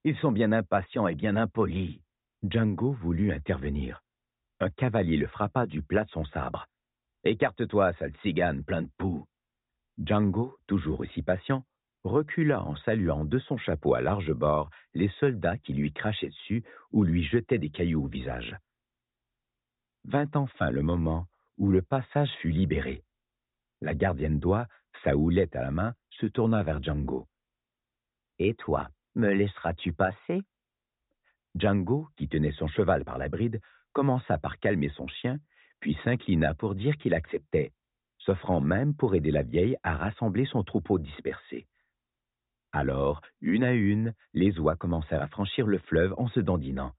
ils sont bien impatients et bien impolis !» Django voulut intervenir. Un cavalier le frappa du plat de son sabre. « Écarte-toi, sale cigane plein de poux !» Django, toujours aussi patient, recula en saluant de son chapeau à large bord les soldats qui lui crachaient dessus ou lui jetaient des cailloux au visage. Vint enfin le moment où le passage fut libéré. La gardienne d'oie, sa houlette à la main, se tourna vers Django. Et toi, me laisseras-tu passer Django, qui tenait son cheval par la bride, commença par calmer son chien, puis s'inclina pour dire qu'il acceptait, s'offrant même pour aider la vieille à rassembler son troupeau dispersé. Alors, une à une, les oies commencèrent à franchir le fleuve en se dandinant.